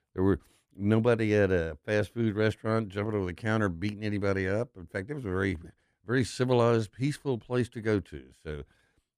There were nobody at a fast food restaurant jumping over the counter, beating anybody up. In fact, it was a very, very civilized, peaceful place to go to. So,